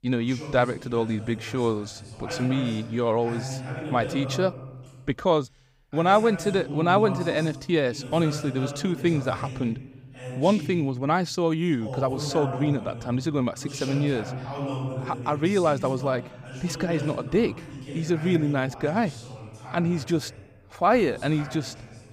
you know you've directed all these big shows but to me you're always my teacher because when i went to the when i went to the nfts honestly there was two things that happened one thing was when i saw you because i was so green at that time this is going back six seven years i realized i was like this guy is not a dick he's a really nice guy and he's just quiet and he's just